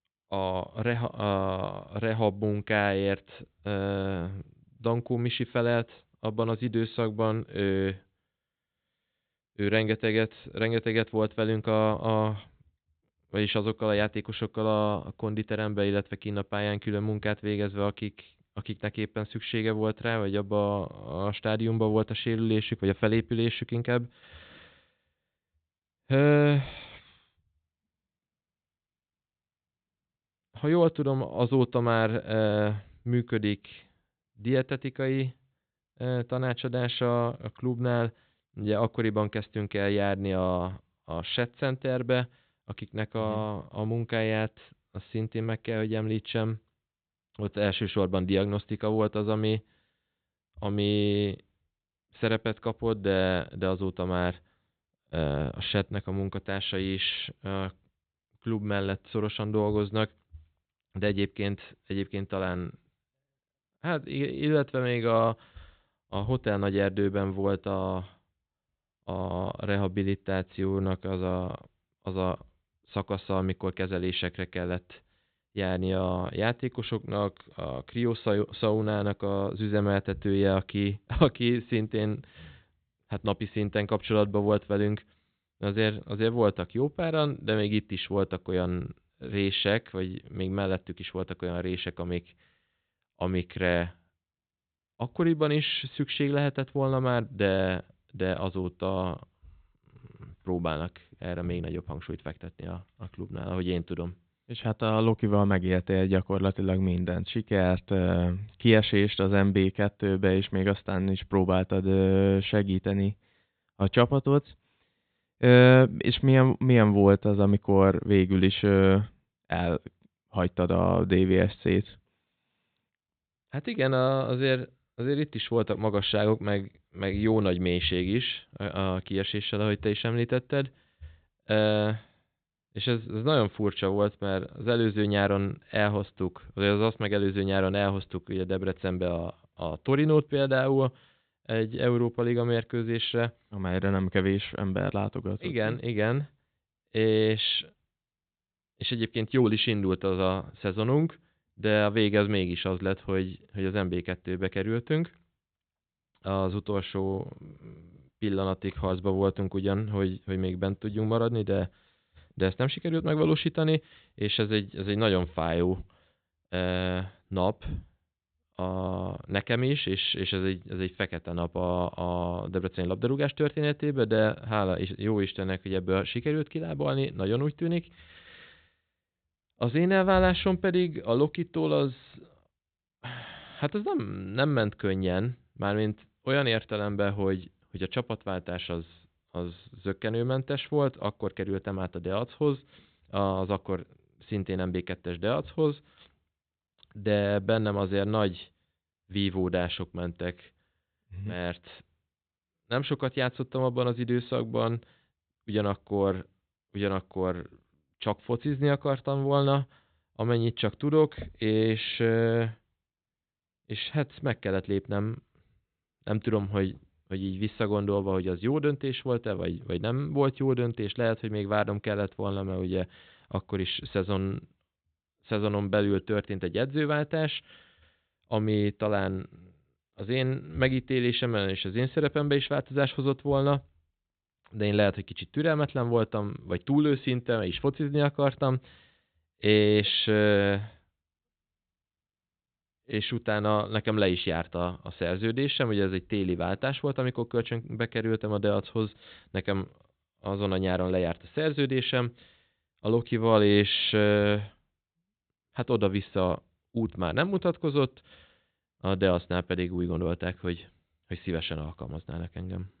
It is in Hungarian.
a, reha, a rehab munkáért uh, Misi felelt abban az időszakban, ő, ő rengeteget, rengeteget volt velünk a, a, vagyis azokkal a játékosokkal a, a konditeremben, illetve kéna pályán külön munkát végezve, akik, akiknek éppen szüksége volt rá, vagy abban a, a stádiumban volt a sérülésük, vagy a felépülésük inkább. Uh, Ha jól tudom, azóta már e, működik dietetikai e, tanácsadása a klubnál. Ugye akkoriban kezdtünk el járni a, a SET Centerbe, akiknek a, a munkáját azt szintén meg kell, hogy említsem. Ott elsősorban diagnosztika volt az, ami ami szerepet kapott, de, de azóta már e, a setnek a munkatársai is a klub mellett szorosan dolgoznak de egyébként, egyébként talán, hát illetve még a, a hotel nagy erdőben volt a, a rehabilitációnak az a, az a szakasza, amikor kezelésekre kellett járni a játékosoknak, a kriószaunának az üzemeltetője, aki, aki szintén hát napi szinten kapcsolatban volt velünk. Azért, azért voltak jó páran, de még itt is voltak olyan, Rések, vagy még mellettük is voltak olyan rések, amik, amikre akkoriban is szükség lehetett volna már, de de azóta próbálnak erre még nagyobb hangsúlyt fektetni a, a klubnál, ahogy én tudom. És hát a Lokival val egy gyakorlatilag mindent. Sikert, kiesést az MB2-be, és még aztán is próbáltad segíteni a csapatot. És milyen, milyen volt az, amikor végül is elhagytad a DVS-t? Hát igen, azért, azért itt is voltak magasságok, meg, meg jó nagy mélység is a kieséssel, ahogy te is említetted. És ez, ez nagyon furcsa volt, mert az előző nyáron elhoztuk, az azt meg előző nyáron elhoztuk, ugye Debrecenbe a, a torino például egy Európa Liga mérkőzésre. Amelyre nem kevés ember látogat. Igen, igen. És, és egyébként jól is indult az a szezonunk, de a vége az mégis az lett, hogy, hogy az MB2-be kerültünk. Az utolsó pillanatig harcba voltunk ugyan, hogy, hogy még bent tudjunk maradni, de, de ezt nem sikerült megvalósítani, és ez egy, ez egy nagyon fájó eh, nap, a, nekem is, és, és ez, egy, ez, egy, fekete nap a, a labdarúgás történetében, de hála is, jó Istennek, hogy ebből sikerült kilábalni, nagyon úgy tűnik. Az én elvállásom pedig a Lokitól az, hát ez nem, nem ment könnyen, mármint olyan értelemben, hogy, hogy a csapatváltás az, az volt, akkor kerültem át a Deachoz, az akkor szintén MB2-es Deac-hoz, de bennem azért nagy vívódások mentek, mert nem sokat játszottam abban az időszakban, ugyanakkor, ugyanakkor csak focizni akartam volna, amennyit csak tudok, és és hát meg kellett lépnem. Nem tudom, hogy, hogy így visszagondolva, hogy az jó döntés volt-e, vagy, vagy nem volt jó döntés, lehet, hogy még várnom kellett volna, mert ugye akkor is szezon szezonon belül történt egy edzőváltás, ami talán az én megítélésemben és az én szerepemben is változás hozott volna, de én lehet, hogy kicsit türelmetlen voltam, vagy túl őszinte, is focizni akartam, és, és utána nekem le is járt a, a szerződésem, ugye ez egy téli váltás volt, amikor kölcsönbe bekerültem a Deachoz, nekem azon a nyáron lejárt a szerződésem a Lokival, és hát oda-vissza út már nem mutatkozott, a DEAC-nál pedig úgy gondolták, hogy, hogy szívesen alkalmaznának engem.